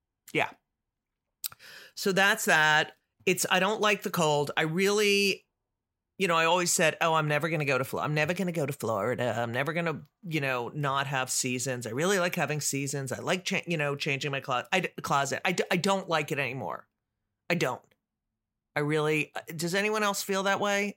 yeah, so that's that. It's, I don't like the cold. I really, you know, I always said, oh, I'm never gonna go to Florida. I'm never gonna go to Florida. I'm never gonna, you know, not have seasons. I really like having seasons. I like, cha- you know, changing my cl- I d- closet. I, d- I don't like it anymore, I don't. I really. Does anyone else feel that way?